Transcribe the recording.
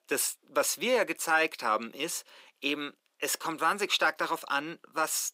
das, was wir ja gezeigt haben, ist, eben, es kommt wahnsinnig stark darauf an, was.